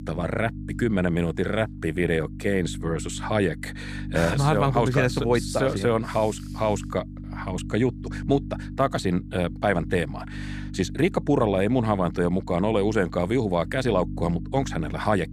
räppi, 10 minuutin räppivideo Keynes versus Hayek. No se, arvaan, on on se, voittaa se on haus, hauska, hauska, Hauska juttu, mutta takaisin päivän teemaan. Siis Riikka Purralla ei mun havaintojen mukaan ole useinkaan vihuvaa käsilaukkoa, mutta onko hänellä